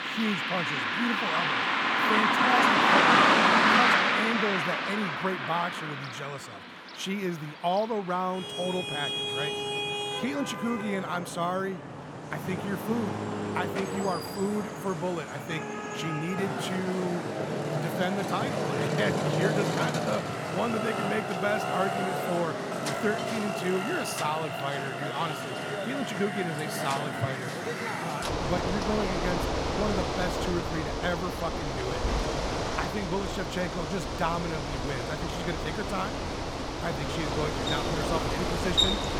huge punches, beautiful elbows, fantastic footwork, cuts angles that any great boxer would be jealous of. She is the all around total package, right? Kaitlyn Chikugian, I'm sorry, I think you're food. I think you are food for bullet. I think she needed to defend the title, and you're just kind of the one that they could make the best argument for. You're 13-2. and two, You're a solid fighter, dude, honestly. Kaitlyn Chukwukian is a solid fighter, uh, but you're going against one of the best two or three to ever fucking do it. I think Bullet Shevchenko just dominantly wins. I think she's going to take her time. I think she's going to not put herself in any position